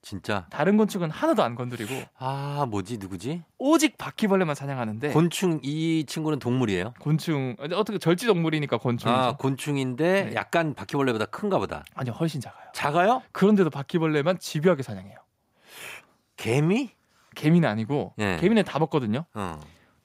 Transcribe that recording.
진짜. 다른 곤충은 하나도 안 건드리고. 아 뭐지 누구지? 오직 바퀴벌레만 사냥하는데. 곤충 이 친구는 동물이에요? 곤충 어떻게 절지동물이니까 곤충. 이아 곤충인데 네. 약간 바퀴벌레보다 큰가 보다. 아니요 훨씬 작아요. 작아요? 그런데도 바퀴벌레만 집요하게 사냥해요. 개미? 개미는 아니고, 예. 개미는 다 먹거든요. 어.